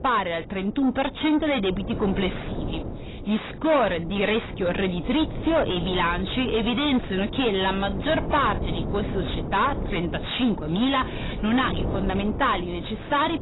pari al 31% dei debiti complessivi. Gli score di rischio redditizio e i bilanci evidenziano che la maggior parte di queste società, 35 mila, non ha i fondamentali necessari